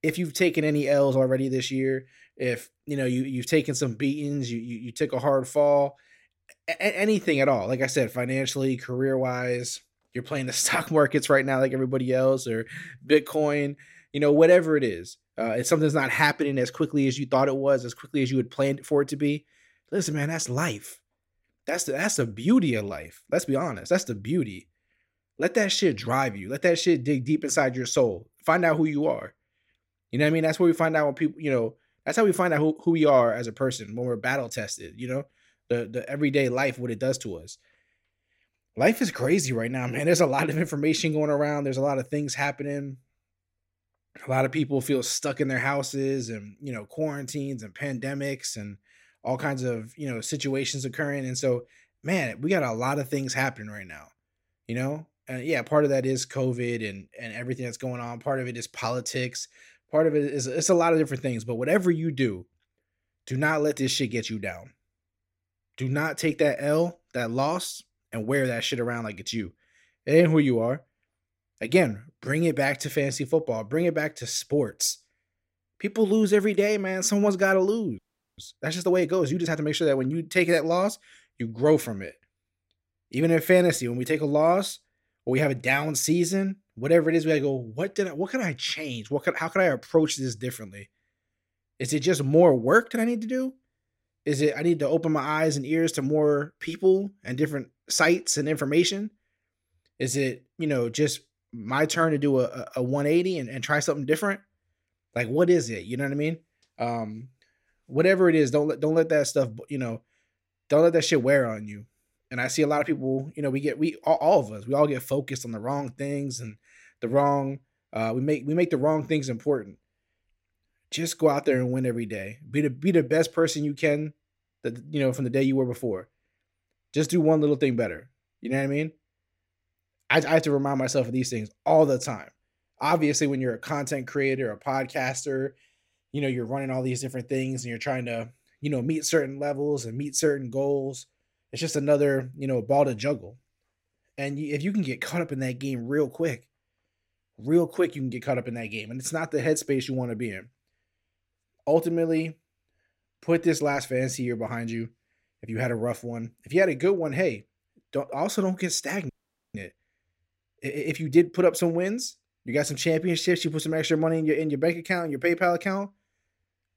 if you've taken any L's already this year, if you know you you've taken some beatings, you you, you took a hard fall, a- anything at all, like I said, financially, career wise, you're playing the stock markets right now like everybody else, or Bitcoin, you know, whatever it is, uh, if something's not happening as quickly as you thought it was, as quickly as you had planned for it to be, listen, man, that's life. That's the that's the beauty of life. Let's be honest, that's the beauty let that shit drive you let that shit dig deep inside your soul find out who you are you know what i mean that's where we find out when people you know that's how we find out who, who we are as a person when we're battle tested you know the, the everyday life what it does to us life is crazy right now man there's a lot of information going around there's a lot of things happening a lot of people feel stuck in their houses and you know quarantines and pandemics and all kinds of you know situations occurring and so man we got a lot of things happening right now you know and uh, yeah, part of that is COVID and and everything that's going on. Part of it is politics. Part of it is it's a lot of different things. But whatever you do, do not let this shit get you down. Do not take that L, that loss, and wear that shit around like it's you. It ain't who you are. Again, bring it back to fantasy football. Bring it back to sports. People lose every day, man. Someone's gotta lose. That's just the way it goes. You just have to make sure that when you take that loss, you grow from it. Even in fantasy, when we take a loss we have a down season, whatever it is, we got go, what did I what can I change? What could how can I approach this differently? Is it just more work that I need to do? Is it I need to open my eyes and ears to more people and different sites and information? Is it, you know, just my turn to do a, a 180 and, and try something different? Like, what is it? You know what I mean? Um, whatever it is, don't let don't let that stuff, you know, don't let that shit wear on you and i see a lot of people you know we get we all of us we all get focused on the wrong things and the wrong uh, we make we make the wrong things important just go out there and win every day be the be the best person you can that you know from the day you were before just do one little thing better you know what i mean I, I have to remind myself of these things all the time obviously when you're a content creator a podcaster you know you're running all these different things and you're trying to you know meet certain levels and meet certain goals it's just another, you know, ball to juggle, and if you can get caught up in that game real quick, real quick, you can get caught up in that game, and it's not the headspace you want to be in. Ultimately, put this last fantasy year behind you. If you had a rough one, if you had a good one, hey, don't also don't get stagnant. If you did put up some wins, you got some championships, you put some extra money in your in your bank account, in your PayPal account.